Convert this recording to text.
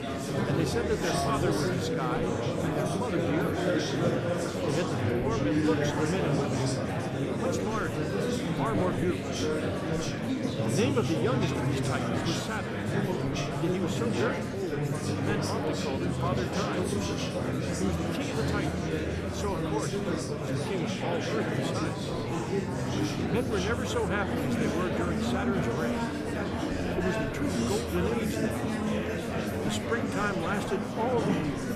And they said that their father was the sky and their mother the earth. They had the form and looks of men and women, but they were much larger and far more beautiful. The name of the youngest of these Titans was Saturn, and yet he was so very old that men often called him Father Time. He was the king of the Titans, and so, of course, was the king of all Earth besides. Men were never so happy as they were during Saturn's reign. It was the true golden age then. The springtime lasted all the year.